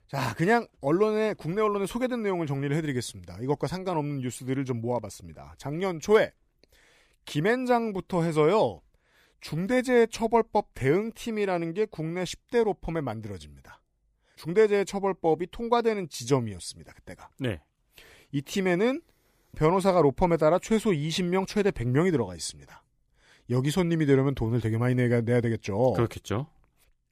자, 그냥 언론의 국내 언론에 소개된 내용을 정리를 해드리겠습니다. 이것과 상관없는 뉴스들을 좀 모아봤습니다. 작년 초에. 김앤장부터 해서요, 중대재해처벌법 대응팀이라는 게 국내 10대 로펌에 만들어집니다. 중대재해처벌법이 통과되는 지점이었습니다, 그때가. 네. 이 팀에는 변호사가 로펌에 따라 최소 20명, 최대 100명이 들어가 있습니다. 여기 손님이 되려면 돈을 되게 많이 내, 내야 되겠죠. 그렇겠죠.